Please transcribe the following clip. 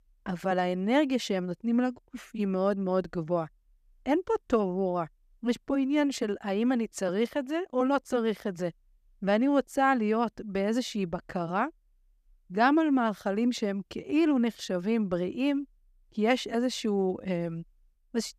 אבל האנרגיה שהם נותנים לגוף היא מאוד מאוד גבוהה. אין פה טוב או רע. יש פה עניין של האם אני צריך את זה או לא צריך את זה. ואני רוצה להיות באיזושהי בקרה גם על מאכלים שהם כאילו נחשבים בריאים, כי יש איזושהי אה,